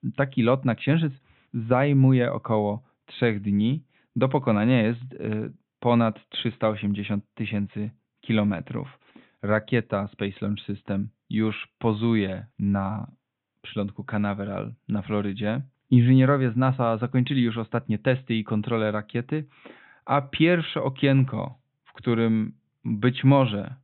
Taki lot na Księżyc zajmuje około trzech dni. Do pokonania jest ponad 380 tysięcy kilometrów. Rakieta Space Launch System już pozuje na przylądku Canaveral na Florydzie. Inżynierowie z NASA zakończyli już ostatnie testy i kontrolę rakiety, a pierwsze okienko, w którym być może